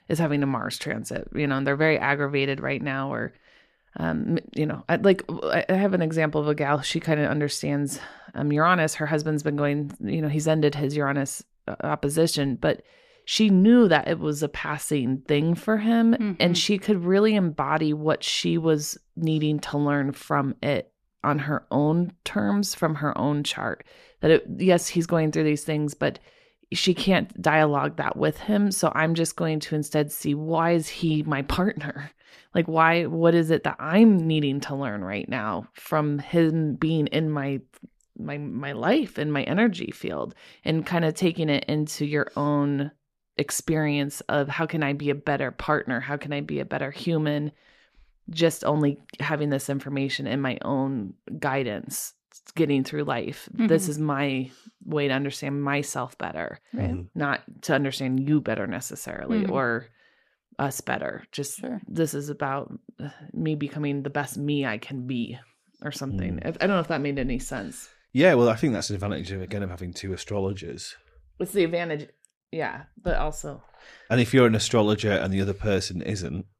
is having a Mars transit, you know, and they're very aggravated right now, or um, you know, like I have an example of a gal. She kind of understands um, Uranus. Her husband's been going, you know, he's ended his Uranus opposition, but she knew that it was a passing thing for him, mm-hmm. and she could really embody what she was needing to learn from it on her own terms from her own chart that it, yes he's going through these things but she can't dialogue that with him so i'm just going to instead see why is he my partner like why what is it that i'm needing to learn right now from him being in my my my life in my energy field and kind of taking it into your own experience of how can i be a better partner how can i be a better human just only having this information in my own guidance getting through life mm-hmm. this is my way to understand myself better mm. not to understand you better necessarily mm-hmm. or us better just sure. this is about me becoming the best me i can be or something mm. i don't know if that made any sense yeah well i think that's an advantage of again of having two astrologers It's the advantage yeah but also and if you're an astrologer and the other person isn't